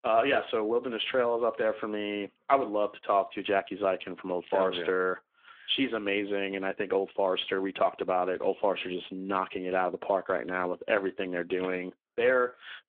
Uh, yeah, so Wilderness Trail is up there for me. I would love to talk to Jackie zykin from Old Forester. Yeah. She's amazing. And I think Old Forester, we talked about it. Old Forester's just knocking it out of the park right now with everything they're doing. They are